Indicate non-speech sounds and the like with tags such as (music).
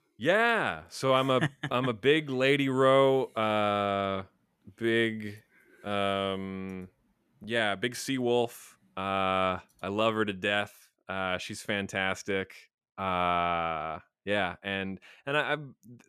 Yeah. So I'm a (laughs) I'm a big lady row. Uh, big, um, yeah, big sea wolf. Uh I love her to death. Uh she's fantastic. Uh yeah, and and I